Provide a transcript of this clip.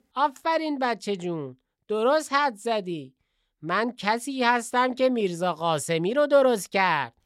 آفرین بچه جون درست حد زدی من کسی هستم که میرزا قاسمی رو درست کرد